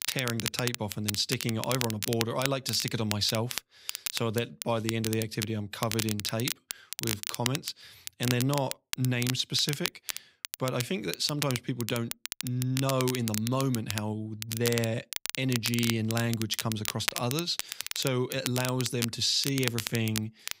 tearing the tape off and then sticking it over on a board or i like to stick it on myself so that by the end of the activity i'm covered in tape with comments and they're not name specific but i think that sometimes people don't know in the moment how their energy and language comes across to others so it allows them to see everything